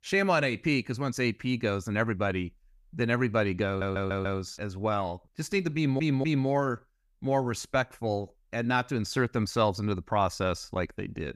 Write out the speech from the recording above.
shame on ap because once ap goes then everybody then everybody goes as well just need to be more more respectful and not to insert themselves into the process like they